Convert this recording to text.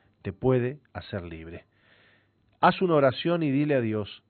te puede hacer libre. Haz una oración y dile a Dios,